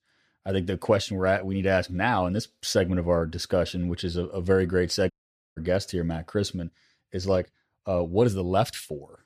I think the question we're at, we need to ask now in this segment of our discussion, which is a, a very great segue our guest here, Matt Chrisman, is like, Uh, What is the left for?